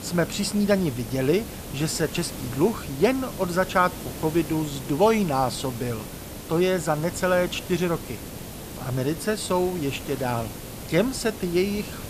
jsme při snídani viděli, že se český dluh jen od začátku covidu zdvojnásobil. To je za necelé čtyři roky. V Americe jsou ještě dál. Těm se ty jejich